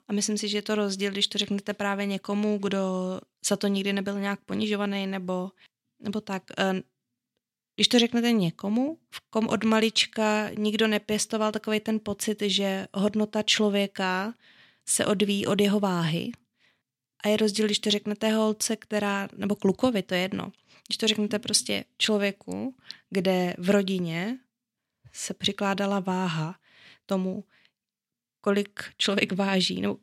A myslím si, že je to rozdíl, když to řeknete právě někomu, kdo za to nikdy nebyl nějak ponižovaný nebo, nebo tak. Uh, když to řeknete někomu, v kom od malička nikdo nepěstoval takový ten pocit, že hodnota člověka se odvíjí od jeho váhy. A je rozdíl, když to řeknete holce, která, nebo klukovi to je jedno, když to řeknete prostě člověku, kde v rodině se přikládala váha tomu, kolik člověk váží, nebo